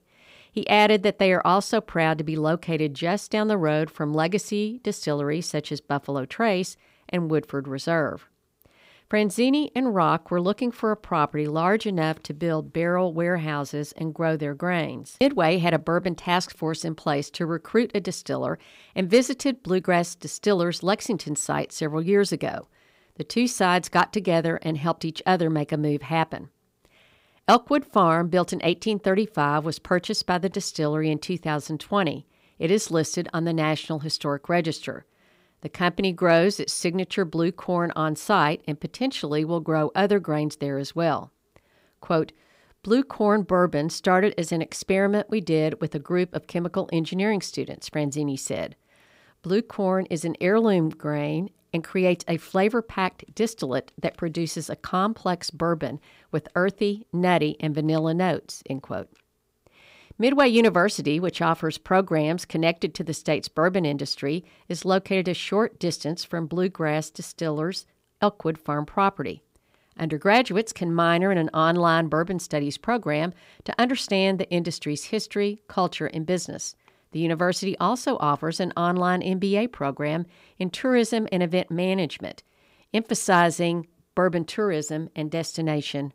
He added that they are also proud to be located just down the road from legacy distilleries such as Buffalo Trace and Woodford Reserve. Franzini and Rock were looking for a property large enough to build barrel warehouses and grow their grains. Midway had a bourbon task force in place to recruit a distiller and visited Bluegrass Distillers Lexington site several years ago. The two sides got together and helped each other make a move happen. Elkwood Farm, built in 1835, was purchased by the distillery in 2020. It is listed on the National Historic Register. The company grows its signature blue corn on site and potentially will grow other grains there as well. Quote, Blue corn bourbon started as an experiment we did with a group of chemical engineering students, Franzini said. Blue corn is an heirloom grain and creates a flavor packed distillate that produces a complex bourbon with earthy, nutty, and vanilla notes, end quote. Midway University, which offers programs connected to the state's bourbon industry, is located a short distance from Bluegrass Distillers' Elkwood Farm property. Undergraduates can minor in an online bourbon studies program to understand the industry's history, culture, and business. The university also offers an online MBA program in tourism and event management, emphasizing bourbon tourism and destination